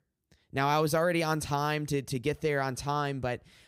Now I was already on time to to get there on time but